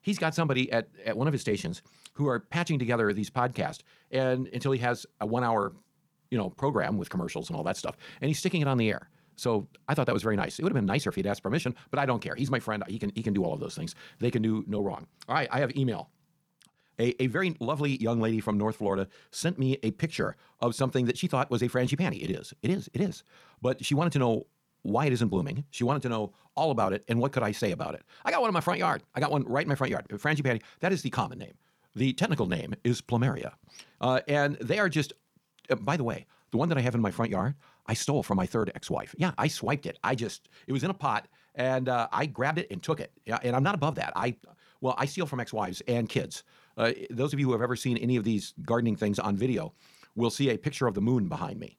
he's got somebody at, at one of his stations who are patching together these podcasts and until he has a one hour you know, program with commercials and all that stuff. And he's sticking it on the air. So I thought that was very nice. It would have been nicer if he'd asked permission, but I don't care. He's my friend. He can he can do all of those things. They can do no wrong. All right, I have email. A, a very lovely young lady from North Florida sent me a picture of something that she thought was a frangipani. It is. It is. It is. But she wanted to know. Why it isn't blooming? She wanted to know all about it, and what could I say about it? I got one in my front yard. I got one right in my front yard. Frangipani—that is the common name. The technical name is Plumeria, uh, and they are just. Uh, by the way, the one that I have in my front yard, I stole from my third ex-wife. Yeah, I swiped it. I just—it was in a pot, and uh, I grabbed it and took it. Yeah, and I'm not above that. I well i steal from ex-wives and kids uh, those of you who have ever seen any of these gardening things on video will see a picture of the moon behind me